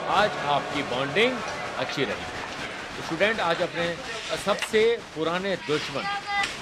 आज आपकी बॉन्डिंग अच्छी रहेगी स्टूडेंट आज अपने सबसे पुराने दुश्मन